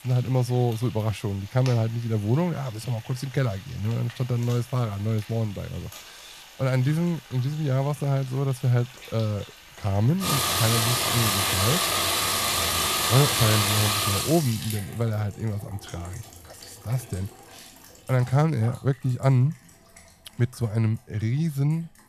halt immer so so Überraschungen. Die kamen dann halt nicht in der Wohnung. Ja, müssen wir mal kurz in den Keller gehen. und Dann stand da ein neues Fahrrad, ein neues Morgenbike. Also und in diesem, in diesem Jahr war es dann halt so, dass wir halt äh, kamen und keiner wusste irgendwie Bescheid. Und ich so, was braucht ich, ob er denn so lange ein bisschen nach oben, denn weil er halt irgendwas am tragen, Ich so, was ist das denn? Und dann kam er wirklich an mit so einem riesen